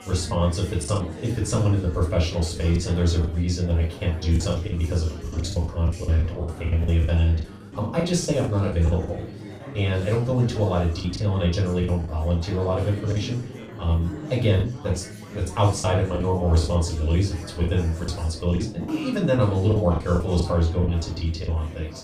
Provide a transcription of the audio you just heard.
response if it's some if it's someone in the professional space and there's a reason that i can't do something because of a personal conflict or a family event um, i just say i'm not available and i don't go into a lot of detail and i generally don't volunteer a lot of information um, again that's that's outside of my normal responsibilities if it's within responsibilities and even then i'm a little more careful as far as going into detail on things